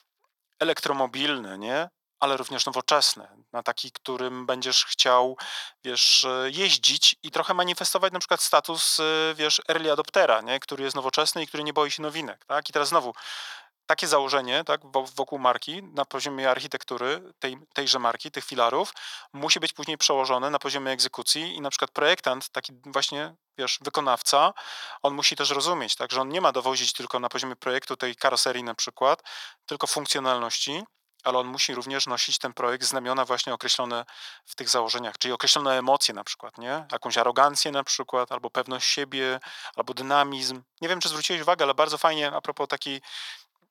elektromobilny, nie, ale również nowoczesny, na taki, którym będziesz chciał, wiesz, jeździć i trochę manifestować na przykład status, wiesz, early adoptera, nie? który jest nowoczesny i który nie boi się nowinek, tak, i teraz znowu, takie założenie tak, wokół marki na poziomie architektury tej, tejże marki, tych filarów, musi być później przełożone na poziomie egzekucji i na przykład projektant, taki właśnie, wiesz, wykonawca, on musi też rozumieć, tak, że on nie ma dowozić tylko na poziomie projektu tej karoserii na przykład, tylko funkcjonalności, ale on musi również nosić ten projekt znamiona właśnie określone w tych założeniach, czyli określone emocje na przykład, nie? Jakąś arogancję na przykład, albo pewność siebie, albo dynamizm. Nie wiem, czy zwróciłeś uwagę, ale bardzo fajnie a propos takiej